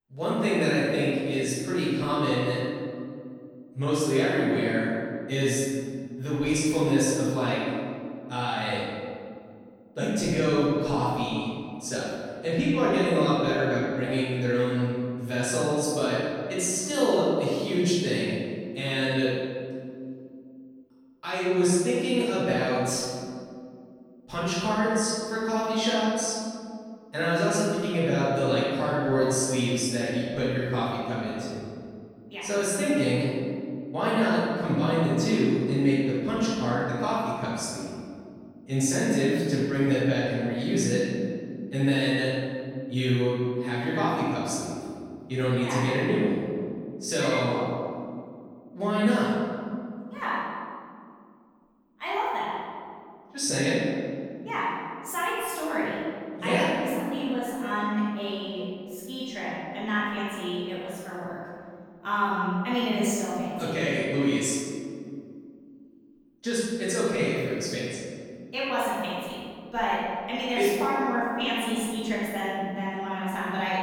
one thing that I think is pretty common mostly everywhere is the wastefulness of like,, uh, like to go coffee stuff. And people are getting a lot better about bringing their own vessels, but it's still a huge thing. And I was thinking about punch cards for coffee shops. And I was also thinking about the like cardboard sleeves that you put your coffee cup into. Yeah. So I was thinking, why not combine the two and make the punch card the coffee cup sleeve? Incentive to bring that back and reuse it. And then you have your coffee cup sleeve. You don't need yeah. to get a new one. So Very cool. why not? Yeah. I love that. Just saying. Yeah. Side story. Yeah. I recently was on a ski trip. I'm not fancy. It was for work. Um, I mean, it is still fancy. Okay, Louise. Just it's okay if it was fancy. It wasn't fancy, but I mean, there's it, far more fancy ski trips than than the one I was on. But I,